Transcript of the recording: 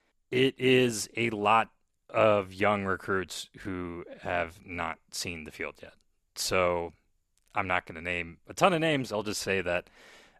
it is a lot of young recruits who have not seen the field yet. So I'm not going to name a ton of names. I'll just say that,